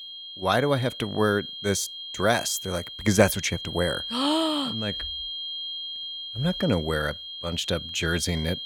Why do I have to wear this dress? They're like, Because that's what you have to wear. I'm like, I'm not going to wear a bunched up jersey knit